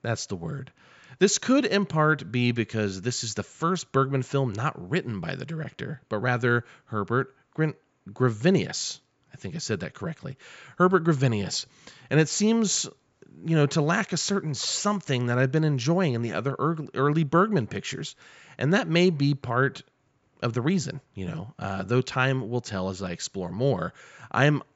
that's the word. This could, in part, be because this is the first Bergman film not written by the director, but rather Herbert Gr- Gravinius. I think I said that correctly. Herbert Gravinius. And it seems, you know, to lack a certain something that I've been enjoying in the other early Bergman pictures, and that may be part of the reason, you know. Uh, though time will tell as I explore more, I'm